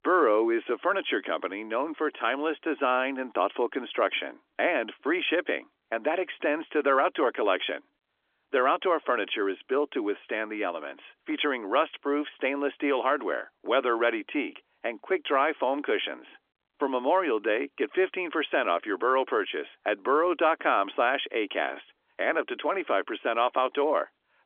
Burrow is a furniture company known for timeless design and thoughtful construction and free shipping, and that extends to their outdoor collection. Their outdoor furniture is built to withstand the elements, featuring rust proof stainless steel hardware, weather ready teak, and quick dry foam cushions. For Memorial Day, get 15% off your Burrow purchase at burrow.com slash ACAST and up to 25% off outdoor.